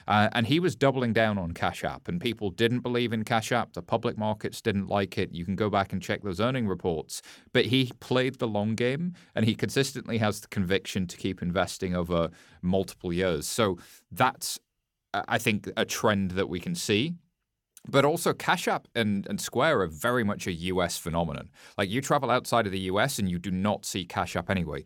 uh, and he was doubling down on Cash App, and people didn't believe in Cash App. The public markets didn't like it. You can go back and check those earning reports. But he played the long game, and he consistently has the conviction to keep investing over multiple years. So that's, I think, a trend that we can see. But also, Cash App and, and Square are very much a US phenomenon. Like, you travel outside of the US and you do not see Cash App anyway.